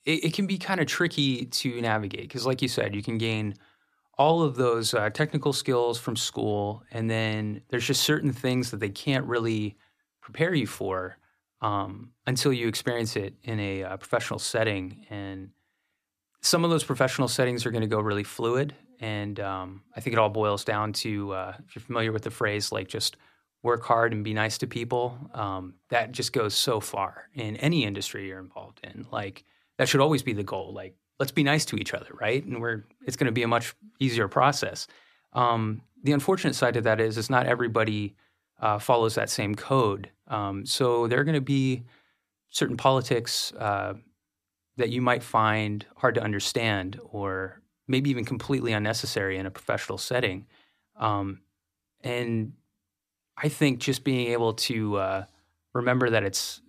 it, it can be kind of tricky to navigate because, like you said, you can gain all of those uh, technical skills from school, and then there's just certain things that they can't really prepare you for um, until you experience it in a uh, professional setting and some of those professional settings are going to go really fluid and um, i think it all boils down to uh, if you're familiar with the phrase like just work hard and be nice to people um, that just goes so far in any industry you're involved in like that should always be the goal like let's be nice to each other right and we're it's going to be a much easier process um, the unfortunate side to that is it's not everybody uh, follows that same code. Um, so, there are going to be certain politics uh, that you might find hard to understand or maybe even completely unnecessary in a professional setting. Um, and I think just being able to uh, remember that it's